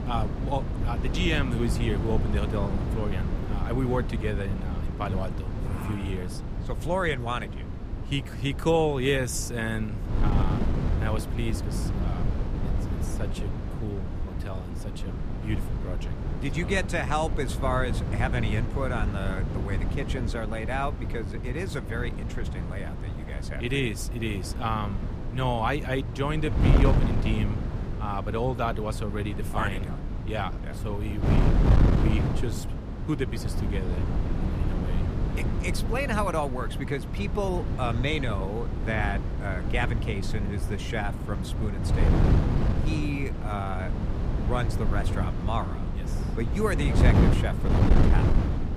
well uh, the GM who is here, who opened the hotel uh, Florian, uh, we worked together in uh, in Palo Alto for ah, a few years. So Florian wanted you. He he called yes, and uh, and I was pleased because uh, it's it's such a cool hotel and such a beautiful project. Did so, you get to help as far as have any input on the, the way the kitchens are laid out? Because it is a very interesting layout that you guys have. It there. is. It is. Um, no, I, I joined the pre-opening team. Uh, but all that was already defined. Yeah. yeah, so we we we just put the pieces together in in a way. And e- explain how it all works because people uh, may know that uh, Gavin Kaysen, who's the chef from Spoon and Stable, he uh, runs the restaurant Mara. Yes, but you are the executive chef for the hotel.